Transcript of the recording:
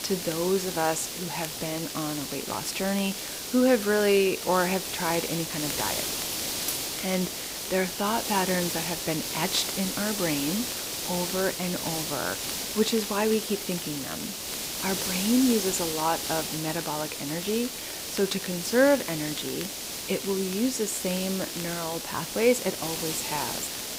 to those of us who have been on a weight loss journey who have really or have tried any kind of diet and there are thought patterns that have been etched in our brain over and over, which is why we keep thinking them. Our brain uses a lot of metabolic energy. So, to conserve energy, it will use the same neural pathways it always has